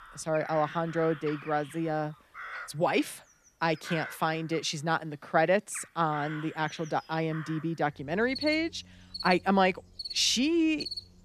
sorry, Alejandro de Grazia's wife. I can't find it. She's not in the credits on the actual IMDb documentary page. I, I'm like, she,